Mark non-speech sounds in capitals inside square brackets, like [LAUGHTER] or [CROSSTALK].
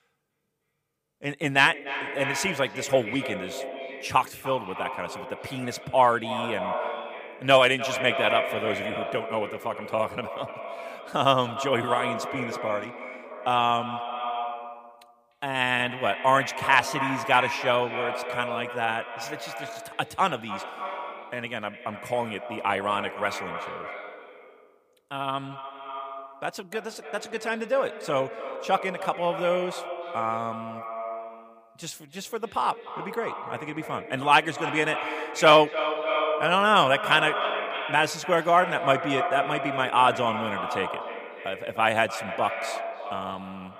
In in that and it seems like this whole weekend is chock filled with that kind of stuff with the penis party and no i didn't just make that up for those of you who don't know what the fuck i'm talking about [LAUGHS] um joey ryan's penis party um and what orange cassidy's got a show where it's kind of like that it's, it's just there's just a ton of these and again i'm, I'm calling it the ironic wrestling shows um that's a good that's a, that's a good time to do it so chuck in a couple of those um just for, just for the pop, it'd be great. I think it'd be fun, and Liger's going to be in it. So I don't know. That kind of Madison Square Garden, that might be it. That might be my odds-on winner to take it. If, if I had some bucks, um,